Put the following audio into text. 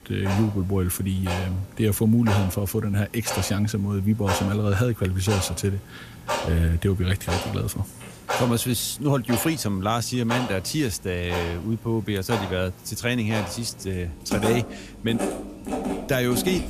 øh, jubelbrøl, fordi øh, det at få muligheden for at få den her ekstra chance mod Viborg, som allerede havde kvalificeret sig til det, øh, det var vi rigtig, rigtig glade for. Thomas, hvis, nu holdt de jo fri, som Lars siger, mandag og tirsdag øh, ude på OB, og så har de været til træning her de sidste øh, tre dage. Men der er jo sket,